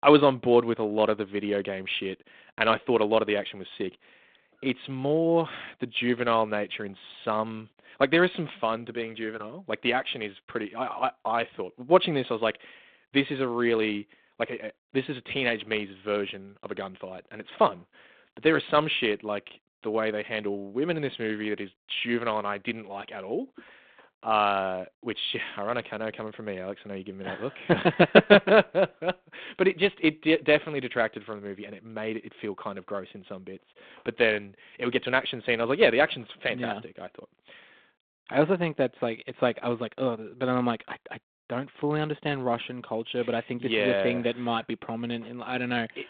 I was on board with a lot of the video game shit, and I thought a lot of the action was sick. It's more the juvenile nature in some. Like there is some fun to being juvenile. Like the action is pretty. I I, I thought watching this, I was like. This is a really, like, a, a, this is a teenage me's version of a gunfight and it's fun. But there is some shit, like, the way they handle women in this movie that is juvenile and I didn't like at all. Uh, which, yeah, I ironic, I know coming from me, Alex, I know you give me that look. but it just, it de- definitely detracted from the movie and it made it feel kind of gross in some bits. But then it would get to an action scene. I was like, yeah, the action's fantastic, yeah. I thought. I also think that's like, it's like, I was like, oh, but then I'm like, I, I don't fully understand russian culture but i think this yeah. is a thing that might be prominent in i don't know it,